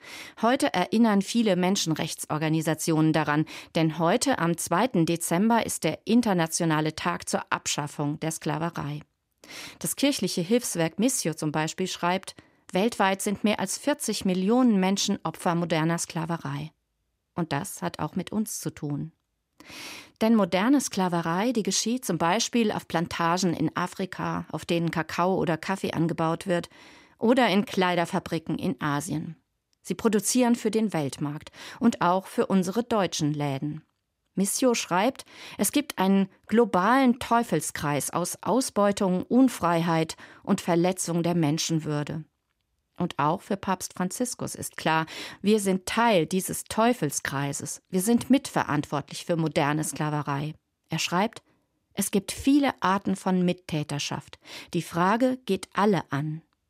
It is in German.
Heute erinnern viele Menschenrechtsorganisationen daran, denn heute am 2. Dezember ist der internationale Tag zur Abschaffung der Sklaverei. Das kirchliche Hilfswerk Missio zum Beispiel schreibt, weltweit sind mehr als 40 Millionen Menschen Opfer moderner Sklaverei. Und das hat auch mit uns zu tun. Denn moderne Sklaverei, die geschieht zum Beispiel auf Plantagen in Afrika, auf denen Kakao oder Kaffee angebaut wird, oder in Kleiderfabriken in Asien. Sie produzieren für den Weltmarkt und auch für unsere deutschen Läden. Missio schreibt, es gibt einen globalen Teufelskreis aus Ausbeutung, Unfreiheit und Verletzung der Menschenwürde. Und auch für Papst Franziskus ist klar, wir sind Teil dieses Teufelskreises, wir sind mitverantwortlich für moderne Sklaverei. Er schreibt, es gibt viele Arten von Mittäterschaft. Die Frage geht alle an.